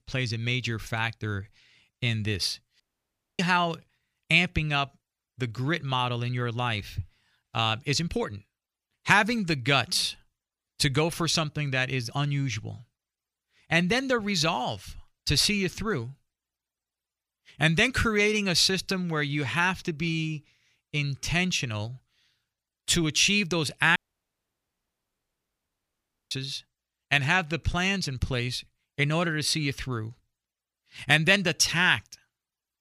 plays a major factor in this? see how amping up the grit model in your life uh, is important? Having the guts to go for something that is unusual and then the resolve to see you through. And then creating a system where you have to be intentional to achieve those actions resources and have the plans in place in order to see you through. And then the tact,